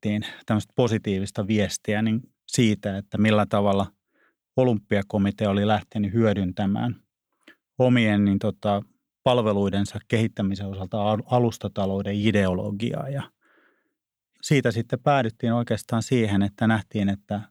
tämmöistä positiivista viestiä niin siitä, että millä tavalla Olympiakomitea oli lähtenyt hyödyntämään omien niin tota, palveluidensa kehittämisen osalta alustatalouden ideologiaa. Ja siitä sitten päädyttiin oikeastaan siihen, että nähtiin, että